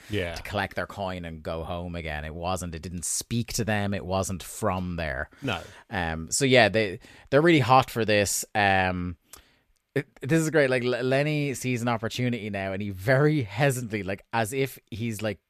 yeah. to collect their coin and go home again. It wasn't. It didn't speak to them. It wasn't from there. No. Um. So yeah, they they're really hot for this. Um. It, this is great. Like Lenny sees an opportunity now, and he very hesitantly, like as if he's like